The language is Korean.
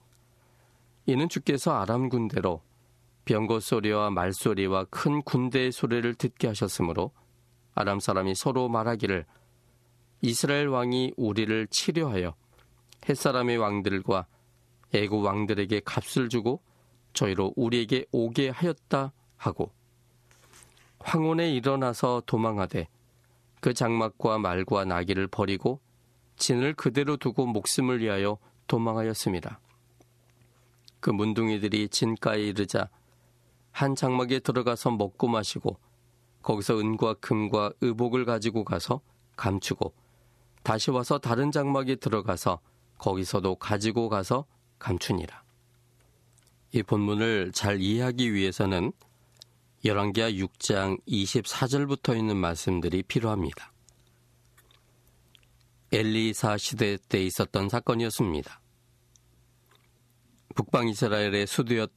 이는 주께서 아람 군대로 병거 소리와 말소리와 큰 군대의 소리를 듣게 하셨으므로 아람 사람이 서로 말하기를 이스라엘 왕이 우리를 치료하여 햇사람의 왕들과 애고 왕들에게 값을 주고 저희로 우리에게 오게 하였다 하고 황혼에 일어나서 도망하되 그 장막과 말과 나귀를 버리고 진을 그대로 두고 목숨을 위하여 도망하였습니다 그 문둥이들이 진가에 이르자 한 장막에 들어가서 먹고 마시고 거기서 은과 금과 의복을 가지고 가서 감추고 다시 와서 다른 장막에 들어가서 거기서도 가지고 가서 감춘이라 이 본문을 잘 이해하기 위해서는 11개와 6장 24절부터 있는 말씀들이 필요합니다. 엘리사 시대 때 있었던 사건이었습니다. 북방 이스라엘의